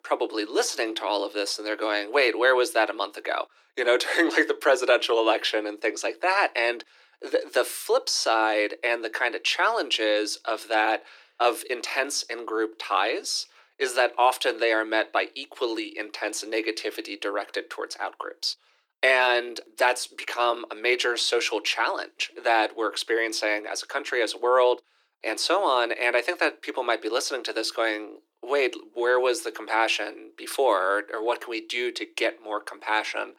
probably listening to all of this and they're going, wait, where was that a month ago? You know, during like the presidential election and things like that. And th- the flip side and the kind of challenges of that, of intense in group ties, is that often they are met by equally intense negativity directed towards out groups and that's become a major social challenge that we're experiencing as a country as a world and so on and i think that people might be listening to this going wait where was the compassion before or what can we do to get more compassion